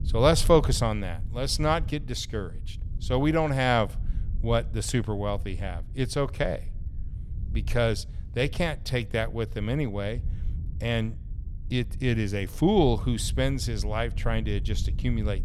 So let's focus on that. Let's not get discouraged. So we don't have what the super wealthy have. It's okay because they can't take that with them anyway. And it, it is a fool who spends his life trying to just